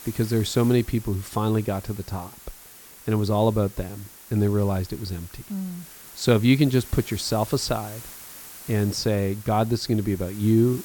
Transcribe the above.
because there are so many people who finally got to the top and it was all about them and they realized it was empty mm. so if you can just put yourself aside and say god this is going to be about you